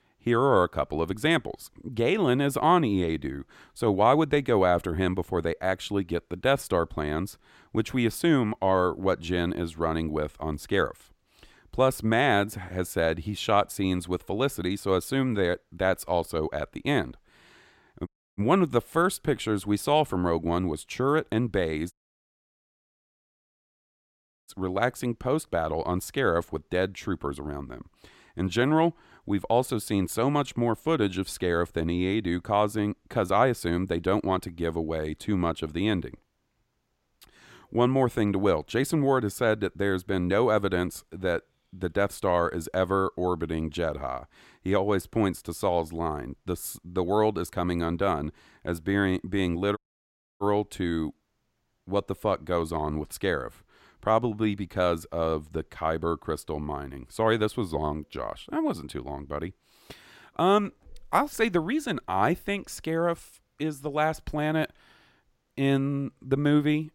here are a couple of examples. Galen is on EAdu. So why would they go after him before they actually get the Death Star plans, which we assume are what Jin is running with on Scarif? Plus Mads has said he shot scenes with Felicity, so assume that that's also at the end. And one of the first pictures we saw from Rogue One was Chirrut and Baze relaxing post-battle on Scarif with dead troopers around them. In general, We've also seen so much more footage of Scarif than EA Eadu because I assume they don't want to give away too much of the ending. One more thing to Will. Jason Ward has said that there's been no evidence that the Death Star is ever orbiting Jedha. He always points to Saul's line, the, the world is coming undone, as being, being literal to what the fuck goes on with Scarif. Probably because of the kyber crystal mining. Sorry this was long, Josh. That wasn't too long, buddy. Um, I'll say the reason I think Scarif is the last planet in the movie